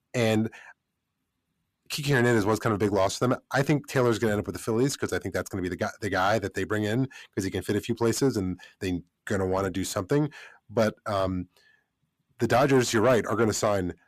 And Kiki Hernandez was kind of a big loss for them. I think Taylor's gonna end up with the Phillies because I think that's gonna be the guy the guy that they bring in because he can fit a few places and they're gonna wanna do something. But um the Dodgers, you're right, are gonna sign